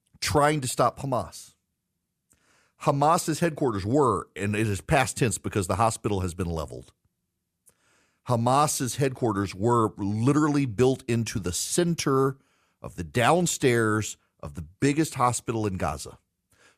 Trying to stop Hamas. Hamas's headquarters were, and it is past tense because the hospital has been leveled. Hamas's headquarters were literally built into the center of the downstairs of the biggest hospital in Gaza.